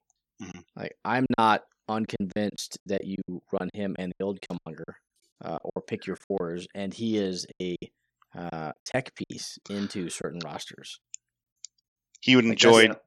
mm-hmm. like i'm not unconvinced that you run him and the old killmonger uh, or pick your fours and he is a uh, tech piece into certain rosters he would like enjoy